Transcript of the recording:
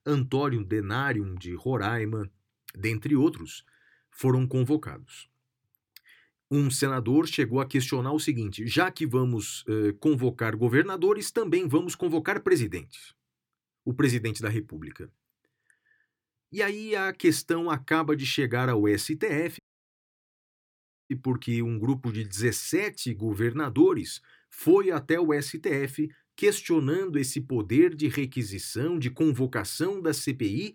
Antônio Denário, de Roraima, dentre outros, foram convocados. Um senador chegou a questionar o seguinte: já que vamos eh, convocar governadores, também vamos convocar presidentes. O presidente da República e aí, a questão acaba de chegar ao STF, porque um grupo de 17 governadores foi até o STF questionando esse poder de requisição de convocação da CPI